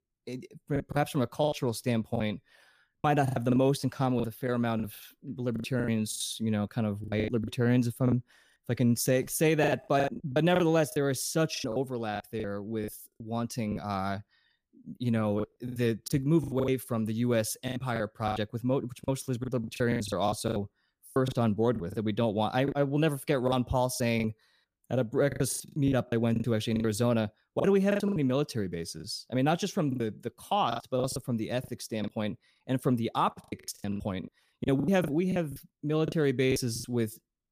perhaps from a cultural standpoint, might not have the most in common with a fair amount of libertarians, you know, kind of white libertarians, if I'm if I can say say that, but but nevertheless, there is such an overlap there with wanting, uh, you know, the to move away from the U.S. empire project, with mo- which most libertarians are also first on board with. That we don't want. I, I will never forget Ron Paul saying, at a breakfast meetup that I went to actually in Arizona, why do we have so many military bases? I mean, not just from the the cost, but also from the ethics standpoint and from the optics standpoint. You know, we have we have military bases with